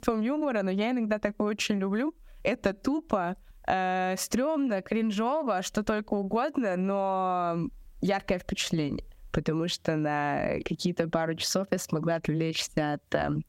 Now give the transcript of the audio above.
юмора, но я иногда такое очень люблю. Это тупо, э, стрёмно, кринжово, что только угодно, но яркое впечатление, потому что на какие-то пару часов я смогла отвлечься от э,